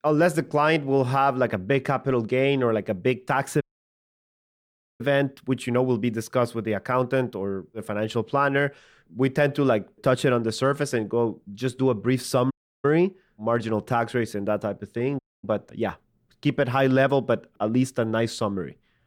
Unless the client will have like a big capital gain or like a big tax event, which you know will be discussed with the accountant or the financial planner, we tend to like touch it on the surface and go just do a brief summary, marginal tax rates and that type of thing. But yeah, keep it high level, but at least a nice summary.